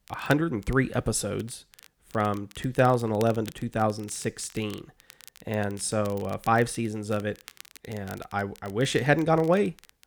episodes from 2011 to 2016 and so uh, five seasons of it and i, I wish it hadn't gone away